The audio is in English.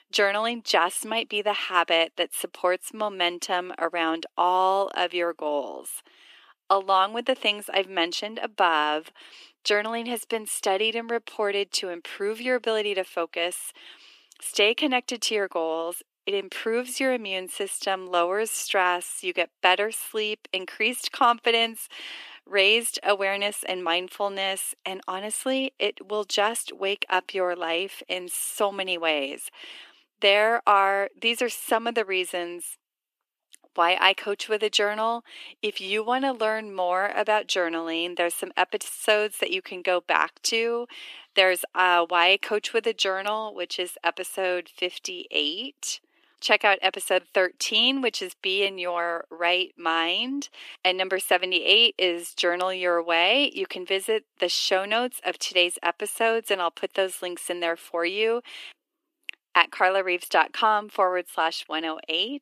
journaling just might be the habit that supports momentum around all of your goals. Along with the things I've mentioned above, journaling has been studied and reported to improve your ability to focus, stay connected to your goals, it improves your immune system, lowers stress, you get better sleep, increased confidence, raised awareness and mindfulness. And honestly, it will just wake up your life in so many ways. There are, these are some of the reasons why I coach with a journal. If you want to learn more about journaling, there's some episodes that you can go back to. There's uh, Why I Coach with a Journal, which is episode 58. Check out episode 13, which is Be in Your Right Mind. And number 78 is Journal Your Way. You can visit the show notes of today's episodes, and I'll put those links in there for you at CarlaReeves.com forward slash